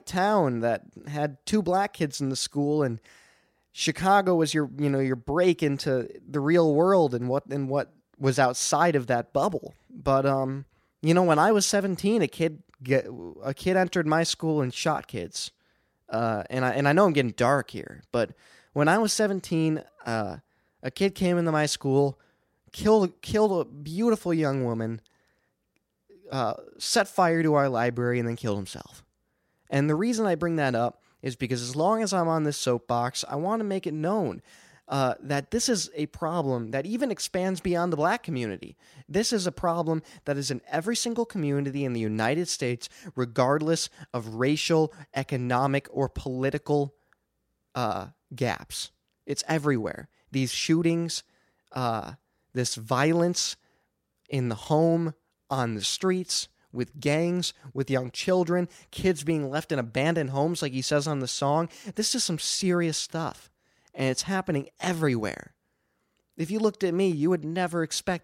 town that had two black kids in the school and Chicago was your you know your break into the real world and what and what was outside of that bubble. But um, you know, when I was 17, a kid get, a kid entered my school and shot kids. Uh, and, I, and I know I'm getting dark here, but when I was 17, uh, a kid came into my school, killed, killed a beautiful young woman. Uh, set fire to our library and then killed himself. And the reason I bring that up is because as long as I'm on this soapbox, I want to make it known uh, that this is a problem that even expands beyond the black community. This is a problem that is in every single community in the United States, regardless of racial, economic, or political uh, gaps. It's everywhere. These shootings, uh, this violence in the home, on the streets, with gangs, with young children, kids being left in abandoned homes, like he says on the song. This is some serious stuff. And it's happening everywhere. If you looked at me, you would never